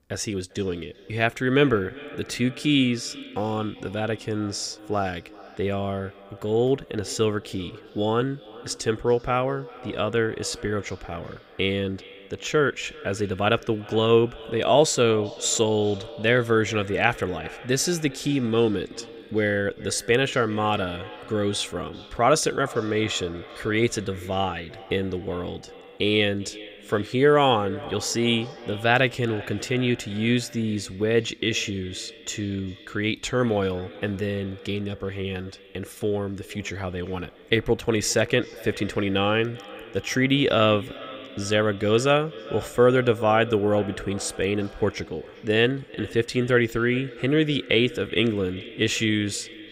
as he was doing it. You have to remember the two keys on the Vatican's flag. They are a gold and a silver key. One is temporal power, the other is spiritual power. And the church as they divide up the globe, they also sold their version of the afterlife. This is the key moment where the Spanish Armada grows from. Protestant Reformation creates a divide in the world and from here on, you'll see the Vatican will continue to use these wedge issues to create turmoil and then gain the upper hand and form the future how they want it. April 22, 1529, the Treaty of Zaragoza will further divide the world between Spain and Portugal. Then, in 1533, Henry VIII of England issues